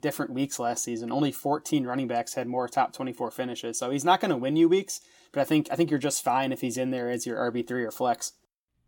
different weeks last season. Only fourteen running backs had more top twenty four finishes, so he's not going to win you weeks. But I think I think you're just fine if he's in there as your RB three or flex.